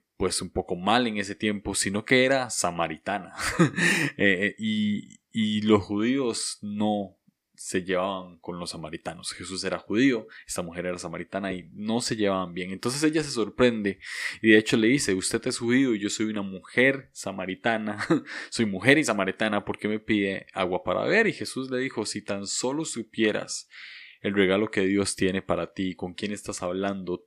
pues un poco mal en ese tiempo, sino que era samaritana. eh, y, y los judíos no se llevaban con los samaritanos. Jesús era judío, esta mujer era samaritana y no se llevaban bien. Entonces ella se sorprende y de hecho le dice, "Usted es judío y yo soy una mujer samaritana. soy mujer y samaritana, ¿por qué me pide agua para beber?" Y Jesús le dijo, "Si tan solo supieras el regalo que Dios tiene para ti. Con quién estás hablando?